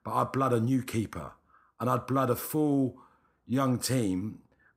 but I'd blood a new keeper and I'd blood a full young team.